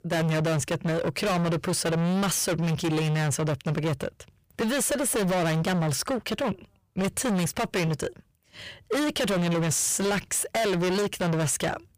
den jag hade önskat mig och kramade och pussade massor på min kille innan jag ens hade öppnat bagettet. Det visade sig vara en gammal skokartong med tidningspapper inuti. I kartongen låg en slags LV-liknande väska.